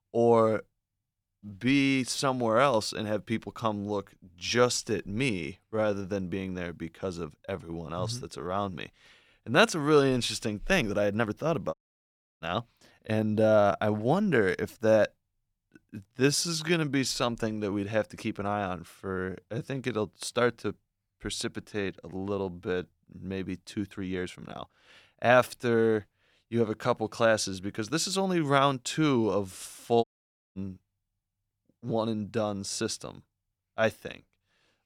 or be somewhere else and have people come look just at me rather than being there because of everyone else mm-hmm. that's around me. And that's a really interesting thing that I had never thought about now. And uh, I wonder if that – this is going to be something that we'd have to keep an eye on for – I think it'll start to precipitate a little bit maybe two, three years from now after you have a couple classes because this is only round two of full-on one-and-done system, I think.